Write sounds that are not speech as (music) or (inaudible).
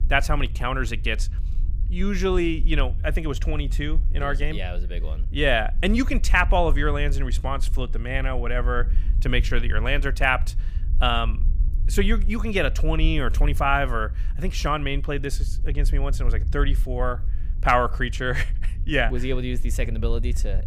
that's how many counters it gets. Usually, you know, I think it was twenty-two in was, our game. Yeah, it was a big one. Yeah, and you can tap all of your lands in response, float the mana, whatever, to make sure that your lands are tapped. Um, so you you can get a twenty or twenty-five or I think Sean Main played this against me once, and it was like a thirty-four power creature. (laughs) yeah, was he able to use the second ability to